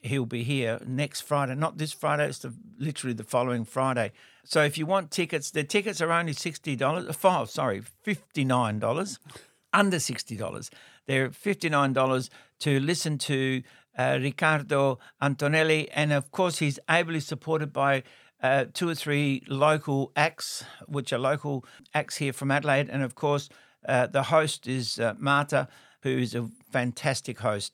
he'll be here next Friday, not this Friday. It's the, literally the following Friday. So, if you want tickets, the tickets are only sixty dollars. Oh, Five, sorry, fifty nine dollars. Under sixty dollars. They're fifty nine dollars to listen to uh, Ricardo Antonelli, and of course, he's ably supported by uh, two or three local acts, which are local acts here from Adelaide. And of course, uh, the host is uh, Marta who's a fantastic